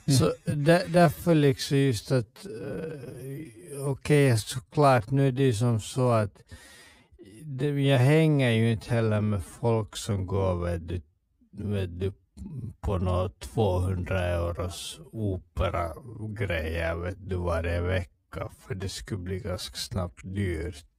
där, Därför liksom just att... Okej, okay, såklart. Nu är det ju som så att – jag hänger ju inte heller med folk som går väldigt, väldigt på några 200 vet du, varje vecka. För det skulle bli ganska snabbt dyrt.